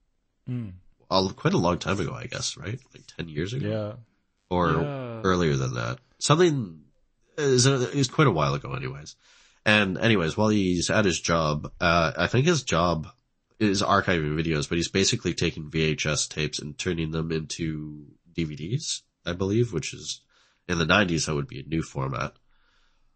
mm. quite a long time ago i guess right like 10 years ago yeah or yeah. earlier than that, something is, is quite a while ago, anyways. And anyways, while he's at his job, uh, I think his job is archiving videos, but he's basically taking VHS tapes and turning them into DVDs, I believe. Which is in the nineties, that would be a new format.